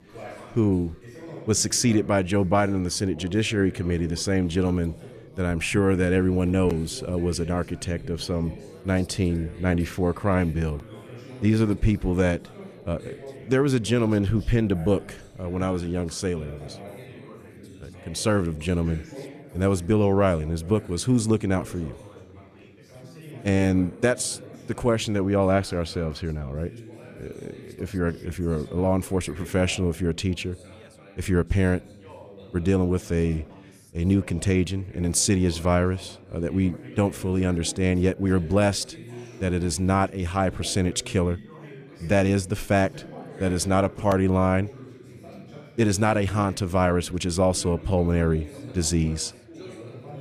who was succeeded by joe biden on the senate judiciary committee the same gentleman that i'm sure that everyone knows uh, was an architect of some 1994 crime bill these are the people that uh, there was a gentleman who penned a book uh, when I was a young sailor. It was a conservative gentleman, and that was Bill O'Reilly. And his book was Who's Looking Out for You? And that's the question that we all ask ourselves here now, right? If you're a, if you're a law enforcement professional, if you're a teacher, if you're a parent, we're dealing with a, a new contagion, an insidious virus uh, that we don't fully understand, yet we are blessed that it is not a high percentage killer. That is the fact that is not a party line it is not a hantavirus which is also a pulmonary disease